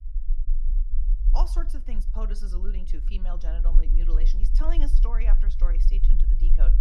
all sorts of things POTUS is alluding to, female genital mutilation. He's telling us story after story. Stay tuned to the decode.